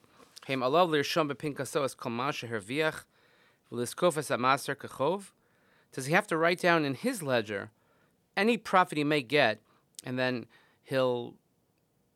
Does he have to write down in his ledger any profit he may get and then he'll